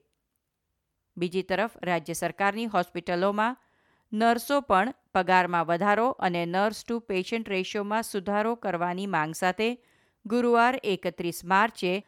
બીજી તરફ રાજ્ય સરકારની હોસ્પિટલોમાં નર્સો પણ પગારમાં વધારો અને નર્સ ટુ પેશન્ટ રેશિયોમાં સુધારો કરવાની માંગ સાથે ગુરુવાર એકત્રીસ માર્ચે